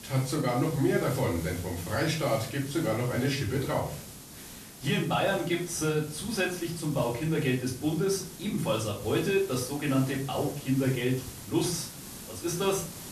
hat sogar noch mehr davon, denn vom Freistaat gibt es sogar noch eine Schippe drauf. Hier in Bayern gibt es äh, zusätzlich zum Baukindergeld des Bundes ebenfalls ab heute das sogenannte Baukindergeld Plus. Was ist das?